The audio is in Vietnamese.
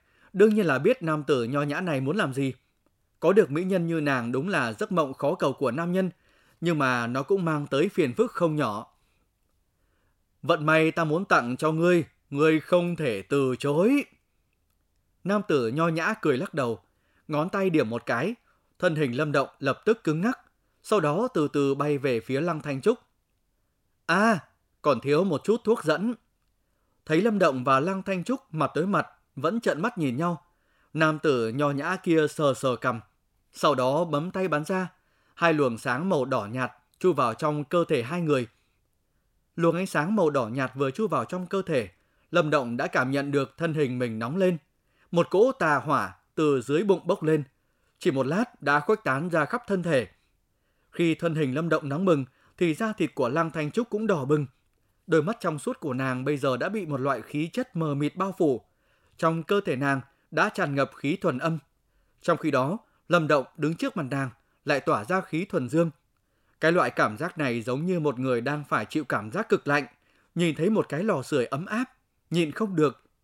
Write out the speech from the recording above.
đương nhiên là biết nam tử nho nhã này muốn làm gì. Có được mỹ nhân như nàng đúng là giấc mộng khó cầu của nam nhân, nhưng mà nó cũng mang tới phiền phức không nhỏ vận may ta muốn tặng cho ngươi, ngươi không thể từ chối. Nam tử nho nhã cười lắc đầu, ngón tay điểm một cái, thân hình lâm động lập tức cứng ngắc, sau đó từ từ bay về phía lăng thanh trúc. a à, còn thiếu một chút thuốc dẫn. Thấy lâm động và lăng thanh trúc mặt tới mặt, vẫn trận mắt nhìn nhau. Nam tử nho nhã kia sờ sờ cầm, sau đó bấm tay bắn ra, hai luồng sáng màu đỏ nhạt chui vào trong cơ thể hai người luồng ánh sáng màu đỏ nhạt vừa chui vào trong cơ thể, Lâm Động đã cảm nhận được thân hình mình nóng lên. Một cỗ tà hỏa từ dưới bụng bốc lên, chỉ một lát đã khuếch tán ra khắp thân thể. Khi thân hình Lâm Động nóng bừng, thì da thịt của Lăng Thanh Trúc cũng đỏ bừng. Đôi mắt trong suốt của nàng bây giờ đã bị một loại khí chất mờ mịt bao phủ. Trong cơ thể nàng đã tràn ngập khí thuần âm. Trong khi đó, Lâm Động đứng trước mặt nàng lại tỏa ra khí thuần dương. Cái loại cảm giác này giống như một người đang phải chịu cảm giác cực lạnh, nhìn thấy một cái lò sưởi ấm áp, nhịn không được